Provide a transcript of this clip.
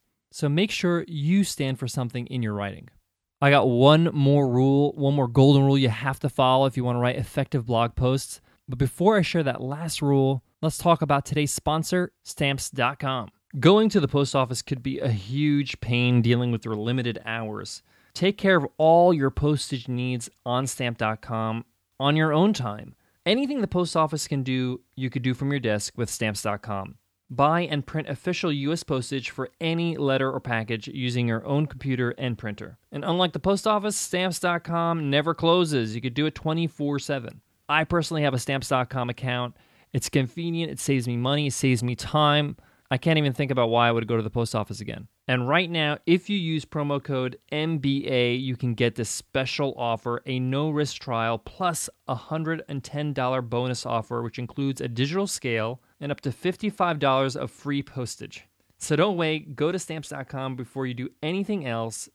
So make sure you stand for something in your writing. I got one more rule, one more golden rule you have to follow if you want to write effective blog posts. But before I share that last rule, let's talk about today's sponsor, stamps.com. Going to the post office could be a huge pain dealing with your limited hours. Take care of all your postage needs on stamp.com on your own time. Anything the post office can do, you could do from your desk with stamps.com. Buy and print official US postage for any letter or package using your own computer and printer. And unlike the post office, stamps.com never closes. You could do it 24 7. I personally have a stamps.com account. It's convenient, it saves me money, it saves me time. I can't even think about why I would go to the post office again. And right now, if you use promo code MBA, you can get this special offer a no risk trial plus a $110 bonus offer, which includes a digital scale and up to $55 of free postage. So don't wait, go to stamps.com before you do anything else.